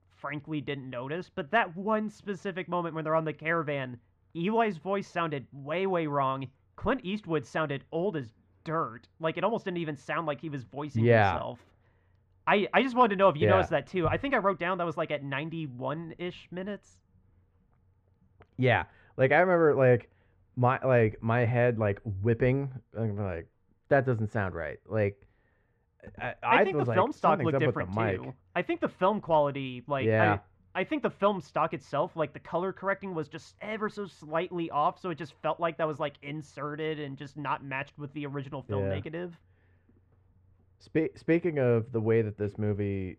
frankly didn't notice, but that one specific moment when they're on the caravan. Eli's voice sounded way, way wrong. Clint Eastwood sounded old as dirt. Like it almost didn't even sound like he was voicing yeah. himself. I, I, just wanted to know if you yeah. noticed that too. I think I wrote down that was like at ninety-one-ish minutes. Yeah, like I remember, like my, like my head, like whipping. I'm like that doesn't sound right. Like I, I, I think was, the film like, stock looked, looked different too. Mic. I think the film quality, like yeah. I, I think the film stock itself, like the color correcting was just ever so slightly off. So it just felt like that was like inserted and just not matched with the original film yeah. negative. Spe- speaking of the way that this movie